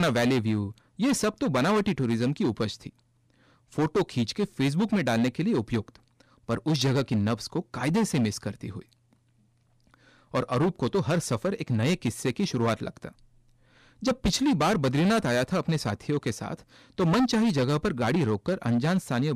valley view ये सब तो बनावटी टूरिज्म की उपज थी फोटो खींच के फेसबुक में डालने के लिए उपयुक्त पर उस जगह की नब्स को कायदे से मिस करती हुई और अरूप को तो हर सफर एक नए किस्से की शुरुआत लगता जब पिछली बार बद्रीनाथ आया था अपने साथियों के साथ तो मन मनचाही जगह पर गाड़ी रोक